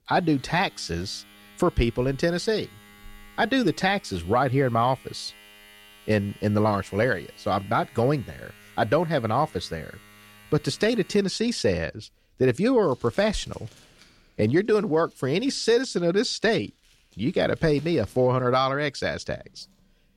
i do taxes for people in tennessee i do the taxes right here in my office in in the lawrenceville area so i'm not going there i don't have an office there but the state of tennessee says that if you are a professional and you're doing work for any citizen of this state you got to pay me a four hundred dollar excise tax